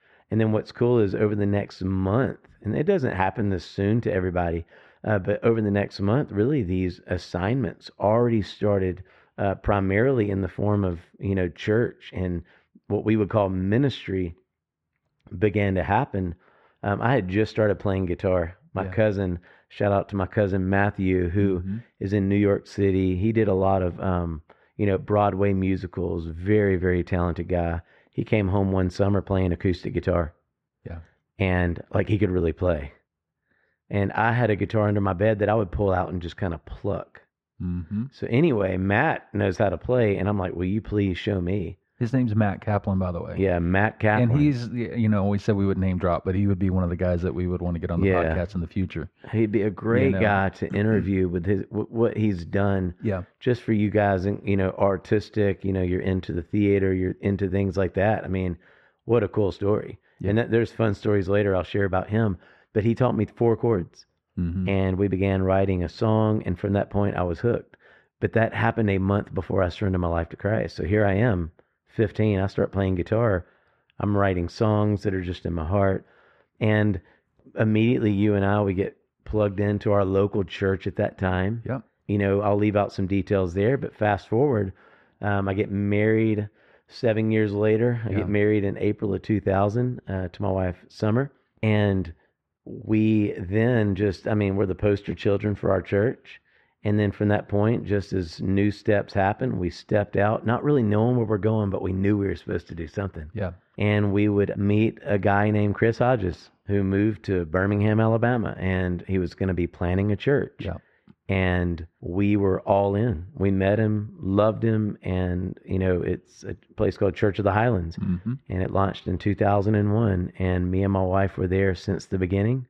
and then what's cool is over the next month and it doesn't happen this soon to everybody uh, but over the next month really these assignments already started uh, primarily in the form of you know church and what we would call ministry began to happen um, i had just started playing guitar my yeah. cousin shout out to my cousin matthew who mm-hmm. is in new york city he did a lot of um, you know, Broadway musicals, very, very talented guy. He came home one summer playing acoustic guitar. Yeah. And like he could really play. And I had a guitar under my bed that I would pull out and just kind of pluck. Mm-hmm. So anyway, Matt knows how to play. And I'm like, will you please show me? His name's Matt Kaplan, by the way. Yeah, Matt Kaplan, and he's you know we said we would name drop, but he would be one of the guys that we would want to get on the yeah. podcast in the future. He'd be a great you know? guy to interview with his what he's done. Yeah, just for you guys, you know, artistic. You know, you're into the theater, you're into things like that. I mean, what a cool story. Yeah. And that, there's fun stories later I'll share about him. But he taught me four chords, mm-hmm. and we began writing a song. And from that point, I was hooked. But that happened a month before I surrendered my life to Christ. So here I am. 15 i start playing guitar i'm writing songs that are just in my heart and immediately you and i we get plugged into our local church at that time yep you know i'll leave out some details there but fast forward um, i get married seven years later i yeah. get married in april of 2000 uh, to my wife summer and we then just i mean we're the poster children for our church and then from that point just as new steps happened we stepped out not really knowing where we're going but we knew we were supposed to do something. Yeah. And we would meet a guy named Chris Hodges who moved to Birmingham, Alabama and he was going to be planning a church. Yeah. And we were all in. We met him, loved him and you know it's a place called Church of the Highlands mm-hmm. and it launched in 2001 and me and my wife were there since the beginning.